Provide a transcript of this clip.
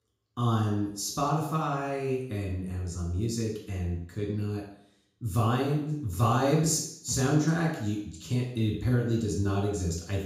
on Spotify and Amazon Music and could not find... Vibes soundtrack, you can't... It apparently does not exist. I